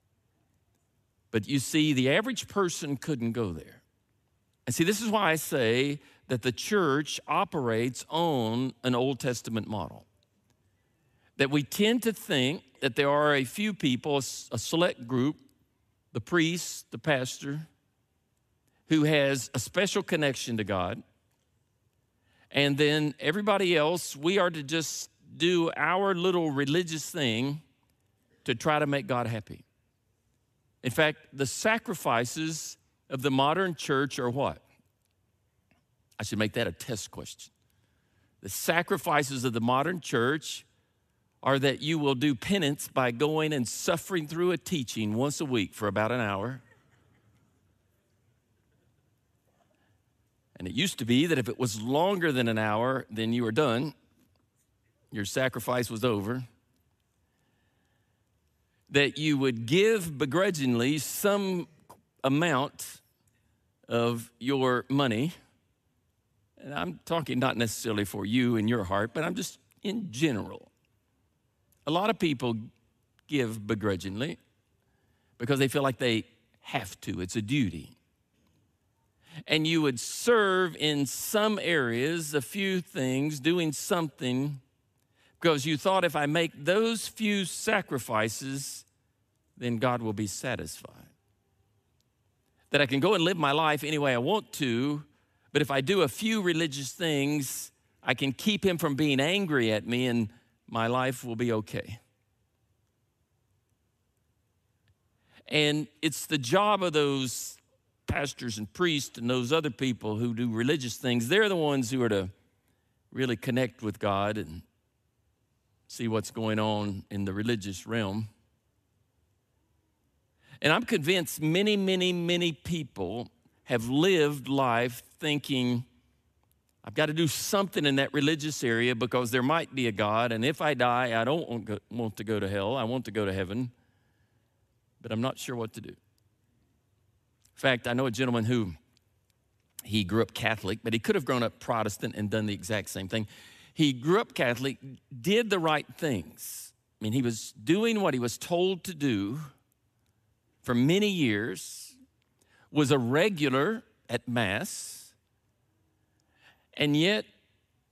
But you see, the average person couldn't go there. And see, this is why I say that the church operates on an Old Testament model. That we tend to think that there are a few people, a select group, the priest, the pastor, who has a special connection to God. And then everybody else, we are to just do our little religious thing to try to make God happy. In fact, the sacrifices of the modern church are what? I should make that a test question. The sacrifices of the modern church are that you will do penance by going and suffering through a teaching once a week for about an hour. And it used to be that if it was longer than an hour, then you were done. Your sacrifice was over. That you would give begrudgingly some amount of your money. And I'm talking not necessarily for you in your heart, but I'm just in general. A lot of people give begrudgingly because they feel like they have to. It's a duty. And you would serve in some areas, a few things, doing something because you thought if I make those few sacrifices, then God will be satisfied. That I can go and live my life any way I want to, but if I do a few religious things, I can keep Him from being angry at me and. My life will be okay. And it's the job of those pastors and priests and those other people who do religious things. They're the ones who are to really connect with God and see what's going on in the religious realm. And I'm convinced many, many, many people have lived life thinking. I've got to do something in that religious area because there might be a God. And if I die, I don't want to go to hell. I want to go to heaven, but I'm not sure what to do. In fact, I know a gentleman who he grew up Catholic, but he could have grown up Protestant and done the exact same thing. He grew up Catholic, did the right things. I mean, he was doing what he was told to do for many years, was a regular at Mass. And yet,